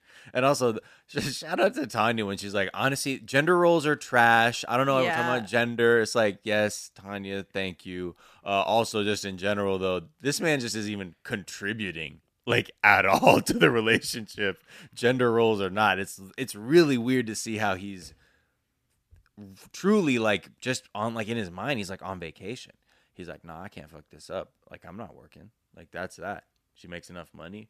And also, sh- shout out to Tanya when she's like, honestly, gender roles are trash. I don't know. Yeah. I'm talking about gender. It's like, yes, Tanya, thank you. Uh, also, just in general, though, this man just isn't even contributing like at all to the relationship. Gender roles are not. It's It's really weird to see how he's truly like just on like in his mind he's like on vacation he's like no nah, i can't fuck this up like i'm not working like that's that she makes enough money